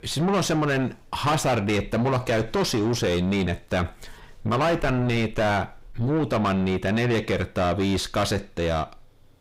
Siis mulla on semmoinen hasardi, että mulla käy tosi usein niin, että mä laitan niitä muutaman niitä neljä kertaa viisi kasetteja